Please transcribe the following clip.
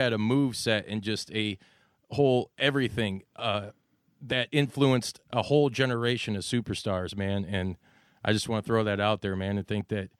a move set and just a whole everything uh that influenced a whole generation of superstars man and I just want to throw that out there man and think that